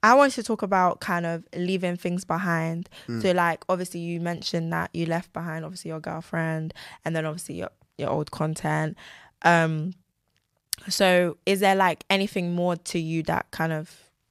i want to talk about kind of leaving things behind mm. so like obviously you mentioned that you left behind obviously your girlfriend and then obviously your your old content um so is there like anything more to you that kind of